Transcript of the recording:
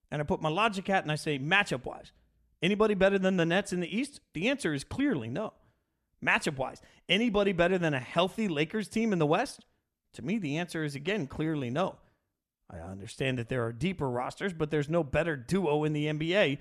and I put my logic hat and I say, matchup wise, anybody better than the Nets in the East? The answer is clearly no. Matchup wise, anybody better than a healthy Lakers team in the West? To me, the answer is again, clearly no. I understand that there are deeper rosters, but there's no better duo in the NBA